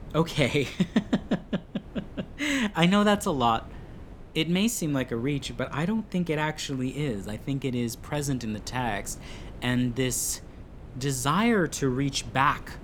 okay. I know that's a lot. It may seem like a reach, but I don't think it actually is. I think it is present in the text. And this desire to reach back